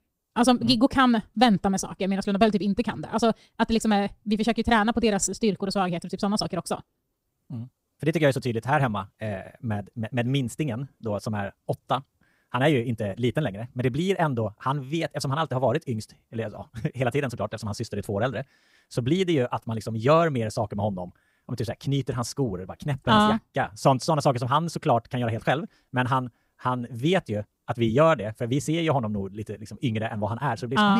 Alltså, mm. Giggo kan vänta med saker medan Lunabell typ inte kan det. Alltså att det liksom är, vi försöker ju träna på deras styrkor och svagheter och typ sådana saker också. Mm. För det tycker jag är så tydligt här hemma eh, med, med med minstingen då som är åtta. Han är ju inte liten längre, men det blir ändå han vet eftersom han alltid har varit yngst. Eller, ja, hela tiden såklart eftersom hans syster är två år äldre. Så blir det ju att man liksom gör mer saker med honom. Om man så här, knyter hans skor, bara knäpper ja. hans jacka. sådana saker som han såklart kan göra helt själv. Men han, han vet ju att vi gör det, för vi ser ju honom nog lite liksom, yngre än vad han är. Så det blir ja. så,